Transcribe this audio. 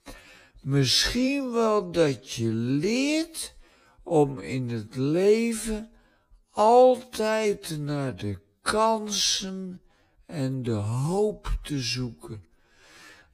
misschien wel dat je leert om in het leven altijd naar de kansen en de hoop te zoeken.